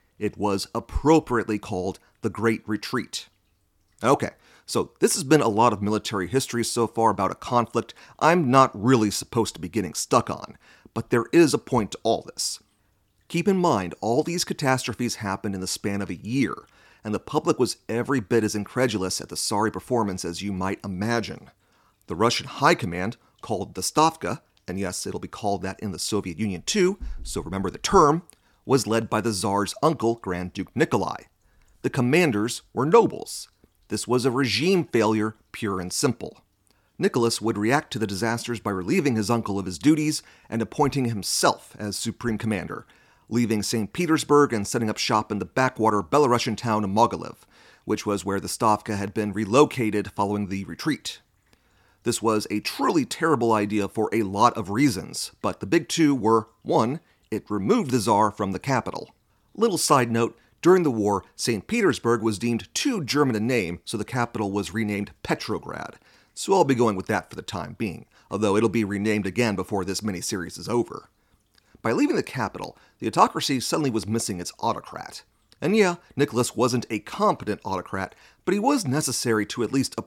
It was appropriately called the Great Retreat. Okay, so this has been a lot of military history so far about a conflict I'm not really supposed to be getting stuck on, but there is a point to all this. Keep in mind, all these catastrophes happened in the span of a year, and the public was every bit as incredulous at the sorry performance as you might imagine. The Russian high command, called the Stavka, and yes, it'll be called that in the Soviet Union too, so remember the term, was led by the Tsar's uncle, Grand Duke Nikolai. The commanders were nobles. This was a regime failure, pure and simple. Nicholas would react to the disasters by relieving his uncle of his duties and appointing himself as supreme commander leaving st petersburg and setting up shop in the backwater belarusian town of mogilev which was where the stavka had been relocated following the retreat this was a truly terrible idea for a lot of reasons but the big two were one it removed the Tsar from the capital little side note during the war st petersburg was deemed too german a to name so the capital was renamed petrograd so i'll be going with that for the time being although it'll be renamed again before this mini series is over by leaving the capital, the autocracy suddenly was missing its autocrat. And yeah, Nicholas wasn't a competent autocrat, but he was necessary to at least